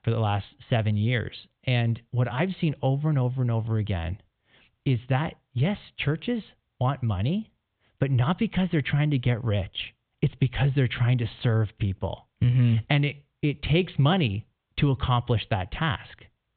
for the last seven years. And what I've seen over and over and over again is that yes, churches want money, but not because they're trying to get rich. It's because they're trying to serve people. Mm-hmm. And it, it takes money to accomplish that task.